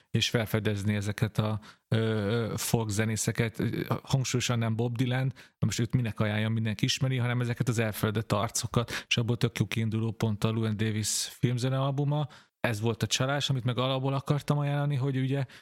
és felfedezni ezeket a fogzenészeket. folk zenészeket. Hangsúlyosan nem Bob Dylan, most őt minek ajánlja, mindenki ismeri, hanem ezeket az elföldött arcokat, és abból tök jó kiinduló pont a Louis Davis filmzene albuma ez volt a csalás, amit meg alapból akartam ajánlani, hogy ugye